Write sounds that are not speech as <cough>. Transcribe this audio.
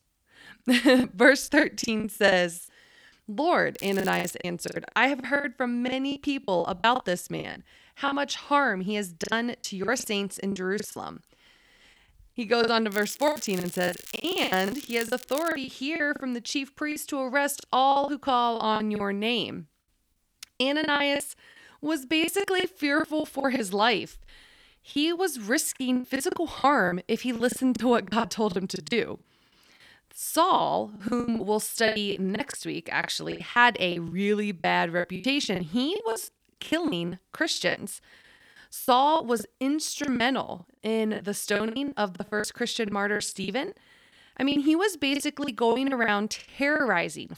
<laughs> Verse 13 says, "Lord, Ananias answered, I have heard from many people about this man. How much harm he has done to your saints in Jerusalem." He goes on to verse 14 and says, And he has authority here from the chief priest to arrest all who call on your name. Ananias was basically fearful for his life. He was risking physical harm if he listened to what God told him to do. Saul, whom we'll study next week, actually had a really bad reputation. He was killing Christians, Saul was instrumental. In the stoning of the first Christian martyr, Stephen. I mean, he was basically going around terrorizing